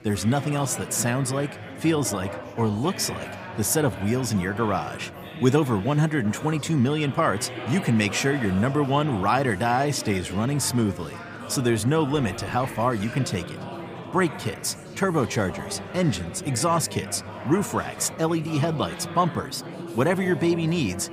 There's nothing else that sounds like, feels like, or looks like the set of wheels in your garage. With over 122 million parts, you can make sure your number one ride or die stays running smoothly, so there's no limit to how far you can take it. Brake kits, turbochargers, engines, exhaust kits, roof racks, LED headlights, bumpers, whatever your baby needs,